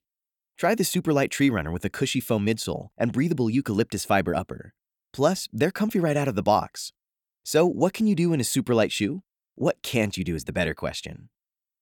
Try the Superlight Tree Runner with a cushy foam midsole and breathable eucalyptus fiber upper. Plus, they're comfy right out of the box. So, what can you do in a Superlight shoe? What can't you do is the better question.